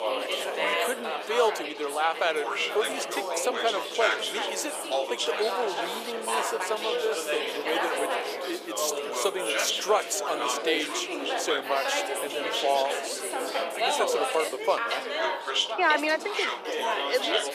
you couldn't fail to either laugh at it or at least take some kind of pleasure. Is it like the overweeningness of some of this, the the way that it would, it's something that struts on the stage so much and then falls? I guess that's sort of part of the fun, right? yeah, i mean, i think it, it, at least